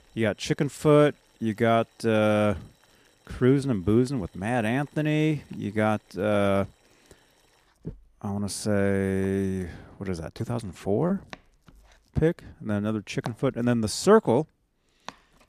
you got chicken foot you got uh, cruising and boozing with matt anthony you got uh, i want to say what is that 2004 Pick and then another chicken foot and then the circle.